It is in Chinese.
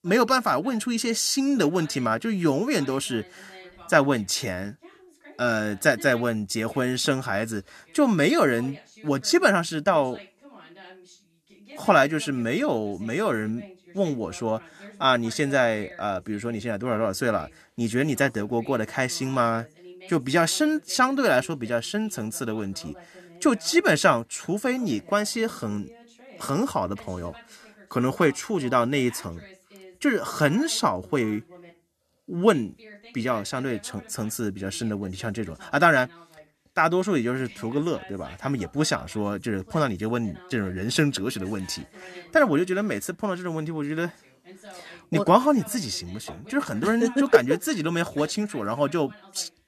没有办法问出一些新的问题吗？就永远都是在问钱。呃，再再问结婚生孩子，就没有人。我基本上是到后来就是没有没有人问我说啊，你现在啊、呃，比如说你现在多少多少岁了？你觉得你在德国过得开心吗？就比较深，相对来说比较深层次的问题，就基本上，除非你关系很很好的朋友，可能会触及到那一层，就是很少会问。比较相对层层次比较深的问题，像这种啊，当然大多数也就是图个乐，对吧？他们也不想说，就是碰到你就问这种人生哲学的问题。但是我就觉得每次碰到这种问题，我觉得你管好你自己行不行？就是很多人就感觉自己都没活清楚，然后就